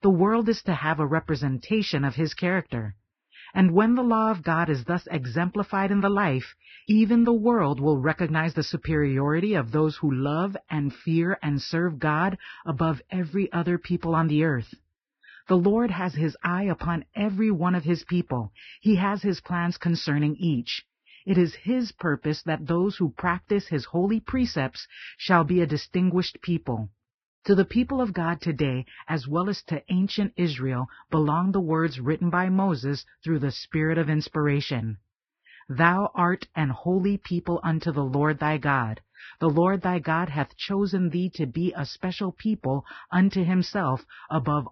the world is to have a representation of his character. And when the law of God is thus exemplified in the life, even the world will recognize the superiority of those who love and fear and serve God above every other people on the earth. The Lord has his eye upon every one of his people, he has his plans concerning each. It is his purpose that those who practice his holy precepts shall be a distinguished people to the people of God today as well as to ancient Israel belong the words written by Moses through the spirit of inspiration thou art an holy people unto the lord thy god the lord thy god hath chosen thee to be a special people unto himself above